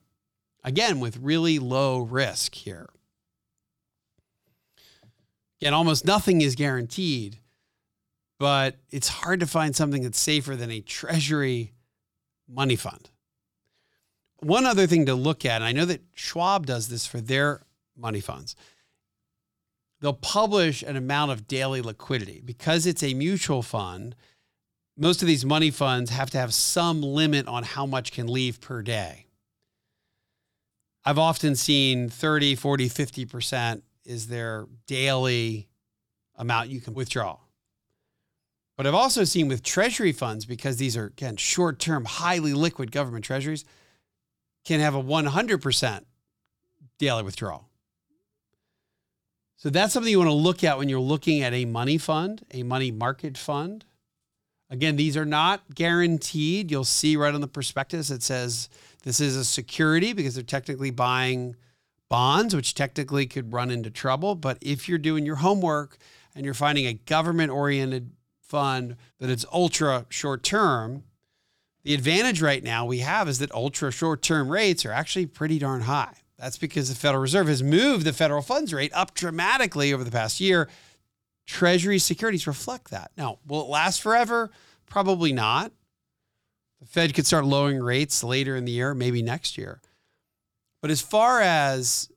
again with really low risk here again almost nothing is guaranteed but it's hard to find something that's safer than a treasury money fund one other thing to look at and i know that schwab does this for their money funds They'll publish an amount of daily liquidity. Because it's a mutual fund, most of these money funds have to have some limit on how much can leave per day. I've often seen 30, 40, 50% is their daily amount you can withdraw. But I've also seen with treasury funds, because these are, again, short term, highly liquid government treasuries, can have a 100% daily withdrawal so that's something you want to look at when you're looking at a money fund a money market fund again these are not guaranteed you'll see right on the prospectus it says this is a security because they're technically buying bonds which technically could run into trouble but if you're doing your homework and you're finding a government oriented fund that it's ultra short term the advantage right now we have is that ultra short term rates are actually pretty darn high that's because the Federal Reserve has moved the federal funds rate up dramatically over the past year. Treasury securities reflect that. Now, will it last forever? Probably not. The Fed could start lowering rates later in the year, maybe next year. But as far as